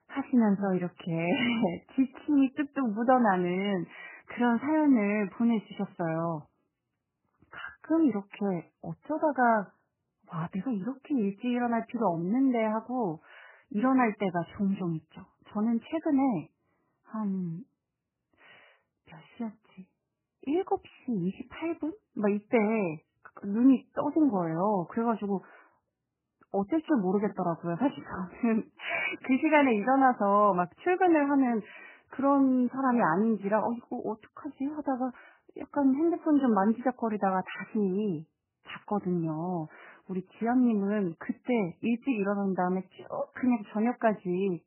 하시면서 이렇게 지침이 뚝뚝 묻어나는 그런 사연을 보내주셨어요. 가끔 이렇게 어쩌다가, 와, 내가 이렇게 일찍 일어날 필요 없는데 하고 일어날 때가 종종 있죠. 저는 최근에 한몇 시였지? 7시 28분? 막 이때 눈이 떠진 거예요. 그래가지고 어쩔 줄 모르겠더라고요, 사실 저는. 그 시간에 일어나서 막 출근을 하는 그런 사람이 아닌지라, 어, 이거 어떡하지? 하다가 약간 핸드폰 좀 만지작거리다가 다시 잤거든요. 우리 지연님은 그때 일찍 일어난 다음에 쭉 그냥 저녁까지